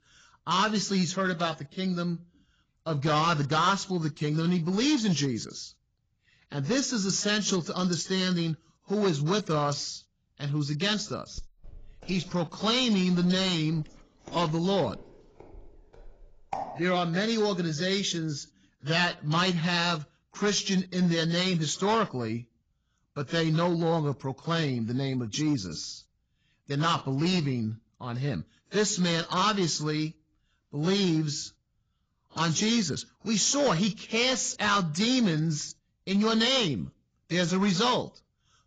Obviously, he's heard about the kingdom of God, the gospel of the kingdom, and he believes in Jesus. And this is essential to understanding who is with us and who's against us. He's proclaiming the name of the Lord. There are many organizations that might have Christian in their name historically, but they no longer proclaim the name of Jesus. They're not believing on him. This man obviously believes on Jesus. We saw he casts out demons in your name. There's a result,